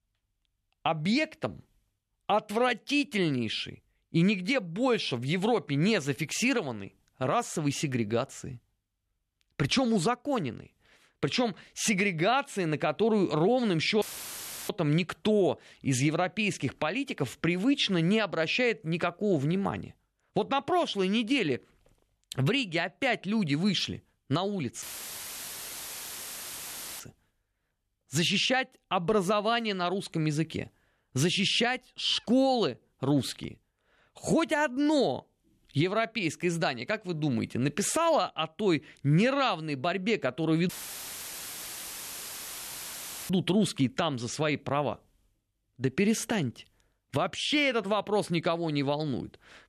объектом отвратительнейшей и нигде больше в Европе не зафиксированной расовой сегрегации. Причем узаконенный. Причем сегрегации, на которую ровным счетом никто из европейских политиков привычно не обращает никакого внимания. Вот на прошлой неделе в Риге опять люди вышли на улицы защищать образование на русском языке. Защищать школы русские. Хоть одно. Европейское издание, как вы думаете, написало о той неравной борьбе, которую ведут русские там за свои права? Да перестаньте. Вообще этот вопрос никого не волнует.